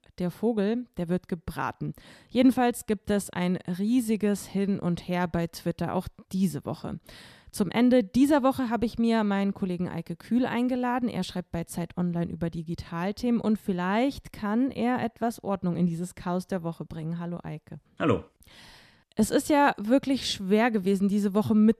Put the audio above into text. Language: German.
der Vogel, der wird gebraten. Jedenfalls gibt es ein riesiges Hin und Her bei Twitter, auch diese Woche. Zum Ende dieser Woche habe ich mir meinen Kollegen Eike Kühl eingeladen. Er schreibt bei Zeit Online über Digitalthemen und vielleicht kann er etwas Ordnung in dieses Chaos der Woche bringen. Hallo, Eike. Hallo. Es ist ja wirklich schwer gewesen, diese Woche